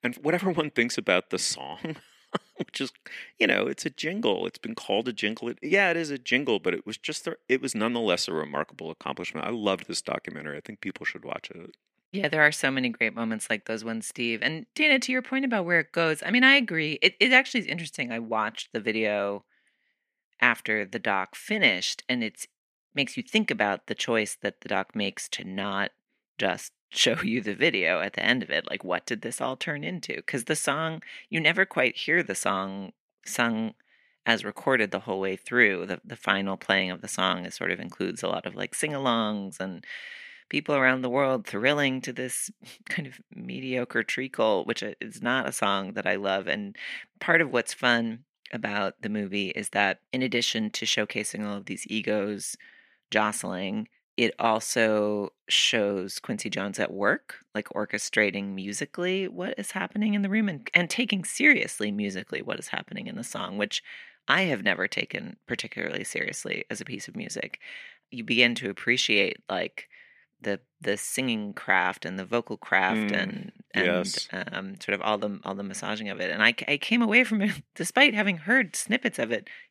And whatever one thinks about the song, Which is, you know, it's a jingle. It's been called a jingle. It, yeah, it is a jingle, but it was just, the, it was nonetheless a remarkable accomplishment. I loved this documentary. I think people should watch it. Yeah, there are so many great moments like those ones, Steve. And Dana, to your point about where it goes, I mean, I agree. It, it actually is interesting. I watched the video after the doc finished, and it makes you think about the choice that the doc makes to not just show you the video at the end of it, like what did this all turn into? Because the song, you never quite hear the song sung as recorded the whole way through. The the final playing of the song is sort of includes a lot of like sing-alongs and people around the world thrilling to this kind of mediocre treacle, which is not a song that I love. And part of what's fun about the movie is that in addition to showcasing all of these egos jostling, it also shows Quincy Jones at work, like orchestrating musically what is happening in the room and, and taking seriously musically what is happening in the song, which I have never taken particularly seriously as a piece of music. You begin to appreciate like the the singing craft and the vocal craft mm, and, and yes. um sort of all the all the massaging of it and i I came away from it despite having heard snippets of it